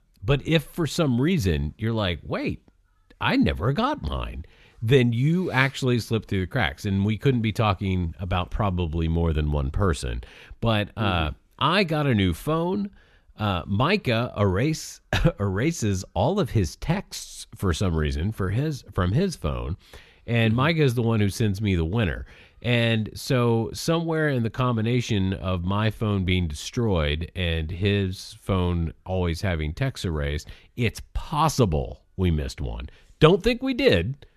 but if for some reason you're like wait I never got mine, then you actually slipped through the cracks. And we couldn't be talking about probably more than one person. But uh, mm-hmm. I got a new phone. Uh, Micah erase, erases all of his texts for some reason for his, from his phone. And Micah is the one who sends me the winner. And so, somewhere in the combination of my phone being destroyed and his phone always having texts erased, it's possible we missed one don't think we did